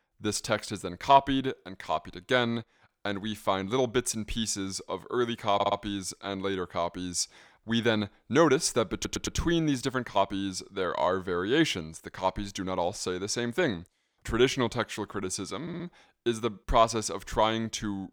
This text is then copied and copied again, and we find little bits and pieces of early copies and later copies. We then notice that between these different copies, there are variations. The copies do not all say the same thing. Traditional textual criticism is the process of trying to